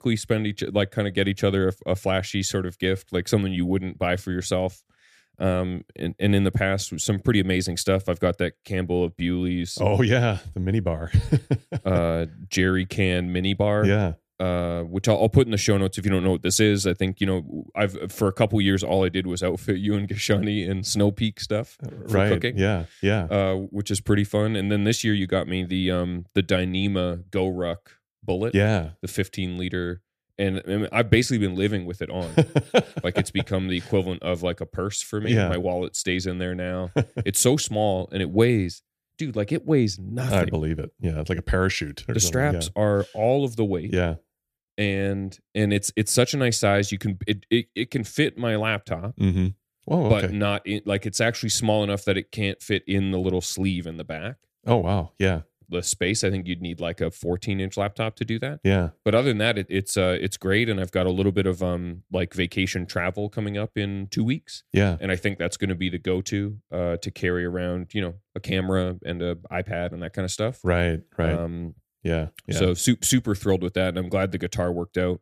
spend each like kind of get each other a, a flashy sort of gift, like something you wouldn't buy for yourself. Um, and, and in the past, some pretty amazing stuff. I've got that Campbell of Beulie's. Oh, yeah, the mini bar, uh, Jerry can mini bar, yeah. Uh, which I'll put in the show notes if you don't know what this is. I think you know, I've for a couple of years, all I did was outfit you and Gashani and snow peak stuff, for right? Cooking, yeah, yeah, uh, which is pretty fun. And then this year, you got me the um, the Dyneema Go Ruck Bullet, yeah, the 15 liter. And I've basically been living with it on, like it's become the equivalent of like a purse for me. Yeah. My wallet stays in there now. it's so small and it weighs, dude. Like it weighs nothing. I believe it. Yeah, it's like a parachute. Or the something. straps yeah. are all of the weight. Yeah, and and it's it's such a nice size. You can it it, it can fit my laptop. Mm-hmm. Oh, okay. But not in, like it's actually small enough that it can't fit in the little sleeve in the back. Oh wow! Yeah. The space. I think you'd need like a fourteen inch laptop to do that. Yeah. But other than that, it, it's uh it's great, and I've got a little bit of um like vacation travel coming up in two weeks. Yeah. And I think that's going to be the go to uh to carry around you know a camera and a iPad and that kind of stuff. Right. Right. Um. Yeah. yeah. So super super thrilled with that, and I'm glad the guitar worked out.